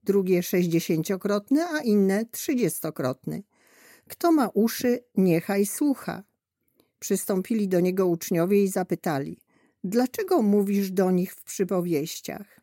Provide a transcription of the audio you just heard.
drugie sześćdziesięciokrotny, a inne trzydziestokrotny. Kto ma uszy, niechaj słucha. Przystąpili do niego uczniowie i zapytali: Dlaczego mówisz do nich w przypowieściach?